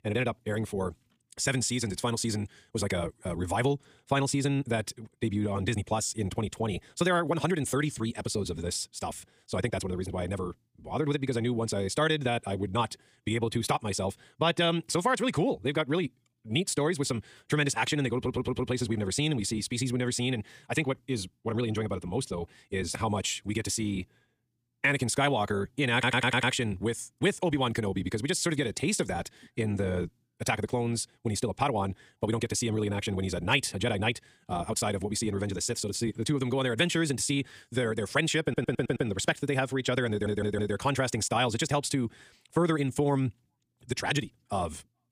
and it ended up airing for seven seasons. Its final season was like a, a revival final season that debuted on disney plus in 2020 so there are 133 episodes of this stuff so i think that's one of the reasons why i never bothered with it because i knew once i started that i would not be able to stop myself but um, so far it's really cool they've got really neat stories with some tremendous action and they go to places we've never seen and we see species we've never seen and i think what is what i'm really enjoying about it the most though is how much we get to see anakin skywalker in action with with obi-wan kenobi because we just sort of get a taste of that in the attack of the clones when he's still a padawan but we don't get to see him really in action when he's a knight a jedi knight uh, outside of what we see in Revenge of the Sith, so to see the two of them go on their adventures and to see their their friendship and the respect that they have for each other and the, their contrasting styles, it just helps to further inform the tragedy of